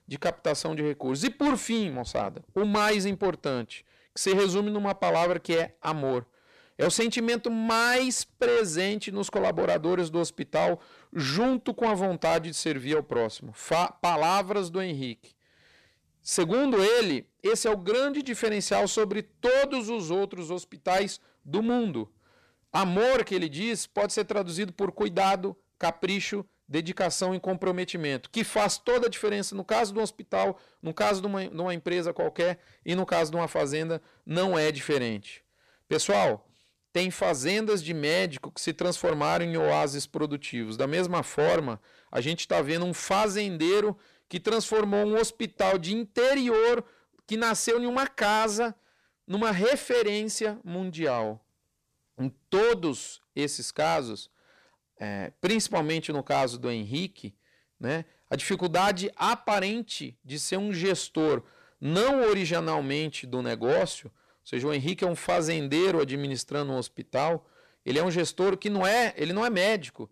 de captação de recursos. E por fim, moçada, o mais importante, que se resume numa palavra que é amor. É o sentimento mais presente nos colaboradores do hospital junto com a vontade de servir ao próximo. Fa- palavras do Henrique. Segundo ele, esse é o grande diferencial sobre todos os outros hospitais do mundo. Amor, que ele diz, pode ser traduzido por cuidado, capricho. Dedicação e comprometimento, que faz toda a diferença no caso de um hospital, no caso de uma, de uma empresa qualquer e no caso de uma fazenda, não é diferente. Pessoal, tem fazendas de médico que se transformaram em oásis produtivos. Da mesma forma, a gente está vendo um fazendeiro que transformou um hospital de interior, que nasceu em uma casa, numa referência mundial. Em todos esses casos, é, principalmente no caso do Henrique, né, a dificuldade aparente de ser um gestor não originalmente do negócio, ou seja, o Henrique é um fazendeiro administrando um hospital, ele é um gestor que não é, ele não é médico,